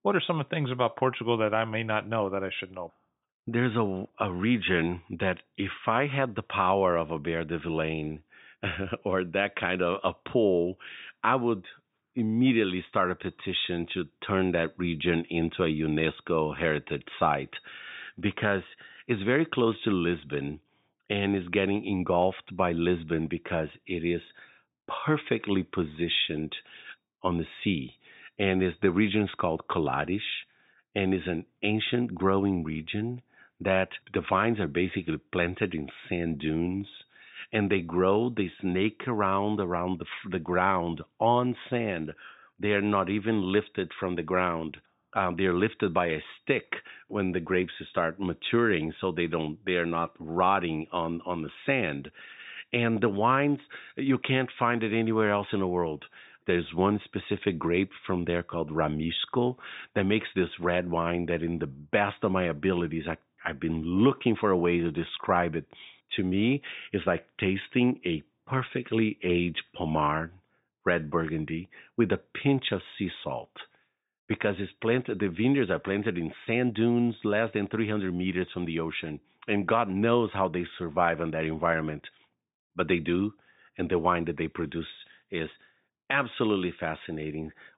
What are some of the things about Portugal that I may not know that I should know? There's a, a region that, if I had the power of a Bear de Vilaine or that kind of a pull, I would immediately start a petition to turn that region into a UNESCO heritage site because it's very close to Lisbon and is getting engulfed by Lisbon because it is perfectly positioned on the sea. And the region is called Coladish and is an ancient growing region that the vines are basically planted in sand dunes, and they grow, they snake around around the, the ground on sand. they are not even lifted from the ground. Um, they are lifted by a stick when the grapes start maturing, so they don't, they are not rotting on, on the sand. and the wines, you can't find it anywhere else in the world. there's one specific grape from there called ramisco that makes this red wine that in the best of my abilities, I I've been looking for a way to describe it. To me, it's like tasting a perfectly aged Pomar red burgundy with a pinch of sea salt because it's planted, the vineyards are planted in sand dunes less than 300 meters from the ocean. And God knows how they survive in that environment, but they do. And the wine that they produce is. Absolutely fascinating.